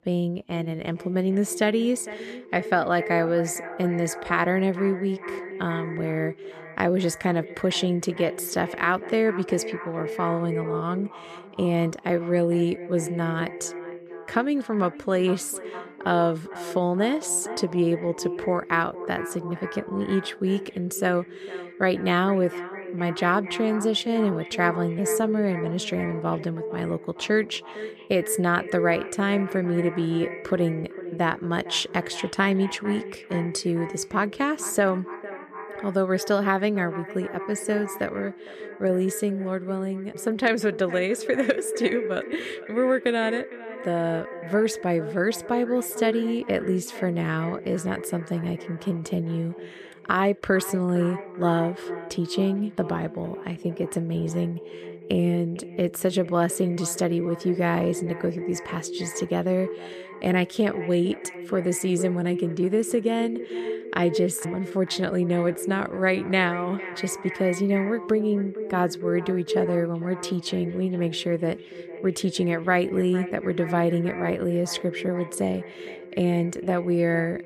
and in implementing the studies. I felt like I was in this pattern every week um, where I was just kind of pushing to get stuff out there because people were following along. And I really was not coming from a place. Of fullness to be able to pour out that significantly each week. And so, right now, with my job transition and with traveling this summer and ministry I'm involved in with my local church, it's not the right time for me to be putting that much extra time each week into this podcast. So, although we're still having our weekly episodes that we're releasing, Lord willing, sometimes with delays for those too, but we're working on it. The verse by verse Bible study, at least for now, is not something I can continue. I personally love teaching the Bible, I think it's amazing. And it's such a blessing to study with you guys and to go through these passages together. And I can't wait for the season when I can do this again. I just unfortunately know it's not right now, just because, you know, we're bringing God's word to each other when we're teaching. We need to make sure that we're teaching it rightly, that we're dividing it rightly, as scripture would say, and that we are